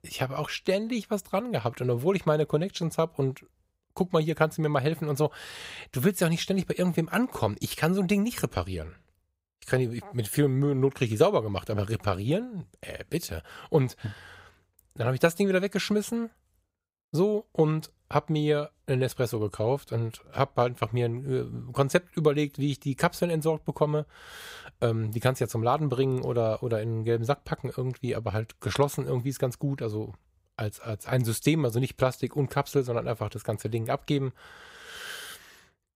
ich habe auch ständig was dran gehabt. Und obwohl ich meine Connections habe und guck mal, hier kannst du mir mal helfen und so. Du willst ja auch nicht ständig bei irgendwem ankommen. Ich kann so ein Ding nicht reparieren. Ich kann die mit viel Mühe und Not die sauber gemacht, aber reparieren? Äh, bitte. Und dann habe ich das Ding wieder weggeschmissen. So und hab mir einen Espresso gekauft und hab halt einfach mir ein Konzept überlegt, wie ich die Kapseln entsorgt bekomme. Ähm, die kannst du ja zum Laden bringen oder, oder in einen gelben Sack packen irgendwie, aber halt geschlossen irgendwie ist ganz gut. Also als, als ein System, also nicht Plastik und Kapsel, sondern einfach das ganze Ding abgeben.